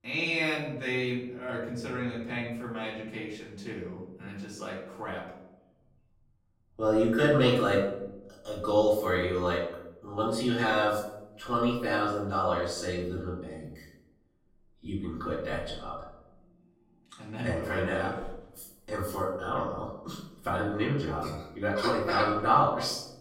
and they are considering like paying for my education too and it's just like crap well you could make like a goal for you like once you have $20,000 saved in the bank you can quit that job and then right now do? and for i don't know find a new job you got $20,000